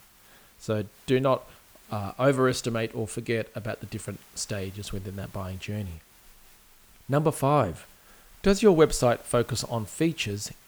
so, do not uh, overestimate or forget about the different stages within that buying journey. Number five, does your website focus on features